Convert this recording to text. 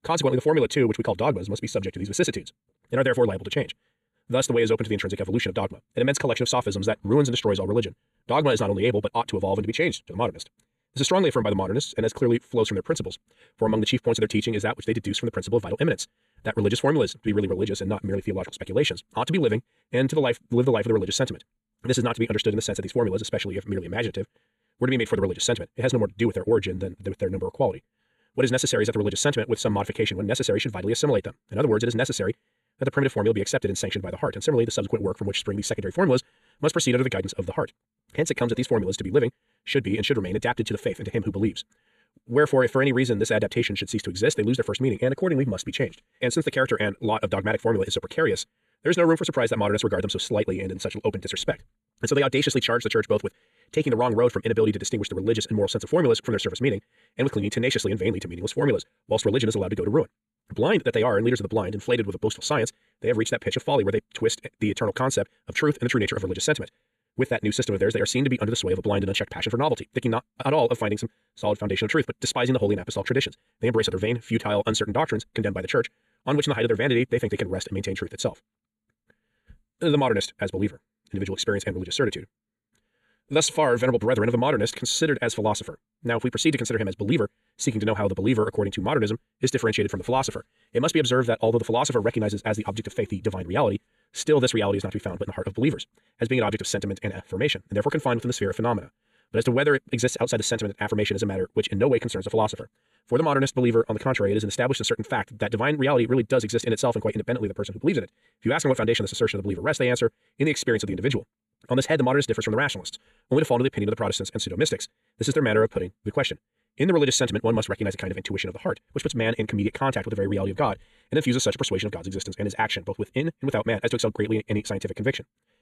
Consequently, the formula, too, which we call dogmas, must be subject to these vicissitudes, and are therefore liable to change. Thus, the way is open to the intrinsic evolution of dogma. An immense collection of sophisms that ruins and destroys all religion. Dogma is not only able but ought to evolve and to be changed to the modernist. This is strongly affirmed by the modernists and as clearly flows from their principles, for among the chief points of their teaching is that which they deduce from the principle of vital eminence, that religious formulas, to be really religious and not merely theological speculations, ought to be living and to the life live the life of the religious sentiment. This is not to be understood in the sense that these formulas, especially if merely imaginative, were to be made for the religious sentiment. It has no more to do with their origin than with their number or quality. What is necessary is that the religious sentiment, with some modification when necessary, should vitally assimilate them. In other words, it is necessary that the primitive formula be accepted and sanctioned by the heart. And similarly, the subsequent work from which spring these secondary formulas must proceed under the guidance of the heart. Hence it comes that these formulas, to be living, should be and should remain adapted to the faith and to him who believes. Wherefore, if for any reason this adaptation should cease to exist, they lose their first meaning and, accordingly, must be changed. And since the character and lot of dogmatic formula is so precarious, there is no room for surprise that modernists regard them so slightly and in such open disrespect. And so they audaciously charge the church both with Taking the wrong road from inability to distinguish the religious and moral sense of formulas from their surface meaning, and with clinging tenaciously and vainly to meaningless formulas, whilst religion is allowed to go to ruin. Blind that they are, and leaders of the blind, inflated with a boastful science, they have reached that pitch of folly where they twist the eternal concept of truth and the true nature of religious sentiment. With that new system of theirs, they are seen to be under the sway of a blind and unchecked passion for novelty, thinking not. At all of finding some solid foundation of truth, but despising the holy and apostolic traditions. They embrace other vain, futile, uncertain doctrines condemned by the church, on which, in the height of their vanity, they think they can rest and maintain truth itself. The modernist as believer, individual experience and religious certitude. Thus far, venerable brethren, of the modernist considered as philosopher. Now, if we proceed to consider him as believer, Seeking to know how the believer, according to modernism, is differentiated from the philosopher. It must be observed that although the philosopher recognizes as the object of faith the divine reality, still this reality is not to be found but in the heart of believers, as being an object of sentiment and affirmation, and therefore confined within the sphere of phenomena. But as to whether it exists outside the sentiment and affirmation is a matter which in no way concerns the philosopher. For the modernist believer, on the contrary, it is an established and certain fact that divine reality really does exist in itself and quite independently of the person who believes in it. If you ask on what foundation this assertion of the believer rests, they answer in the experience of the individual. On this head, the modernist differs from the rationalists, only to fall into the opinion of the Protestants and pseudo mystics. This is their manner of putting the question. In the religious sentiment, one must recognize a kind of intuition of the heart. Which puts man in immediate contact with the very reality of God, and infuses such a persuasion of God's existence and his action, both within and without man, as to excel greatly in any scientific conviction.